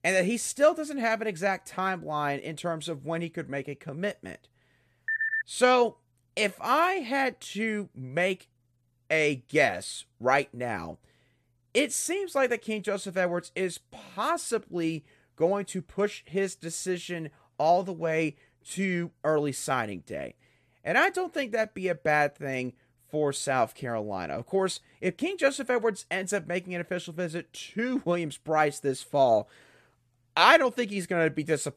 And that he still doesn't have an exact timeline in terms of when he could make a commitment. So if I had to make a guess right now, it seems like that King Joseph Edwards is possibly going to push his decision all the way. To early signing day, and I don't think that'd be a bad thing for South Carolina. Of course, if King Joseph Edwards ends up making an official visit to Williams-Brice this fall, I don't think he's going to be